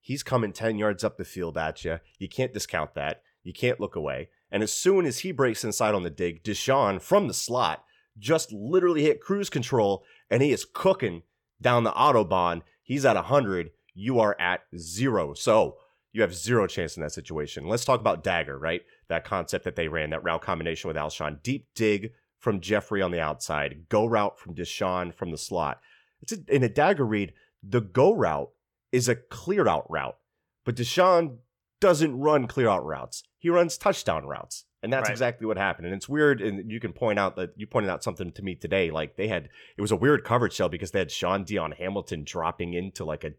He's coming 10 yards up the field at you. You can't discount that. You can't look away. And as soon as he breaks inside on the dig, Deshaun from the slot just literally hit cruise control and he is cooking down the autobahn. He's at 100. You are at zero. So you have zero chance in that situation. Let's talk about Dagger, right? That concept that they ran, that route combination with Alshon. Deep dig from Jeffrey on the outside, go route from Deshaun from the slot. It's a, in a Dagger read, the go route is a clear out route, but Deshaun doesn't run clear out routes, he runs touchdown routes. And that's right. exactly what happened. And it's weird. And you can point out that you pointed out something to me today. Like they had it was a weird coverage shell because they had Sean Dion Hamilton dropping into like a